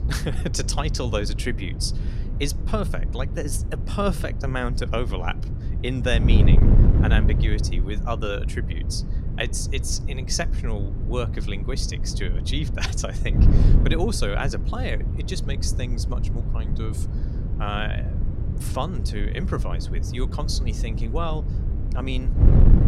to title those attributes is perfect. like there's a perfect amount of overlap in their meaning and ambiguity with other attributes it's It's an exceptional work of linguistics to achieve that, I think, mm. but it also as a player, it just makes things much more kind of uh, fun to improvise with. You're constantly thinking, well, I mean,